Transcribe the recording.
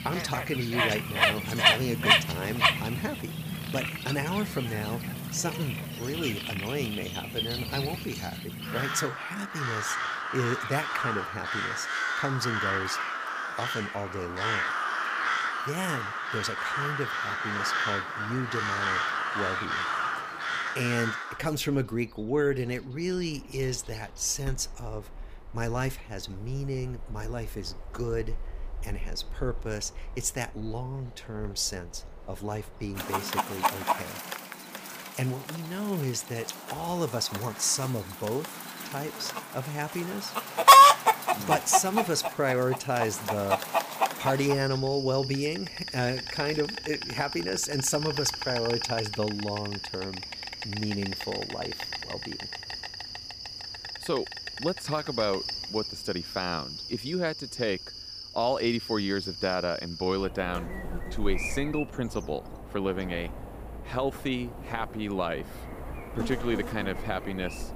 i'm talking to you right now i'm having a good time i'm happy but an hour from now something really annoying may happen and i won't be happy right so happiness is that kind of happiness comes and goes often all day long then there's a kind of happiness called eudaimonic well being. And it comes from a Greek word, and it really is that sense of my life has meaning, my life is good and has purpose. It's that long term sense of life being basically okay. And what we know is that all of us want some of both types of happiness, mm. but some of us prioritize the Party animal well being, uh, kind of it, happiness. And some of us prioritize the long term, meaningful life well being. So let's talk about what the study found. If you had to take all 84 years of data and boil it down to a single principle for living a healthy, happy life, particularly the kind of happiness